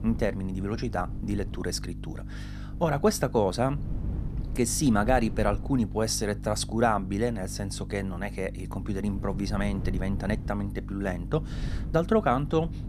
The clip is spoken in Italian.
in termini di velocità di lettura e scrittura. Ora, questa cosa, che sì, magari per alcuni può essere trascurabile, nel senso che non è che il computer improvvisamente diventa nettamente più lento. D'altro canto.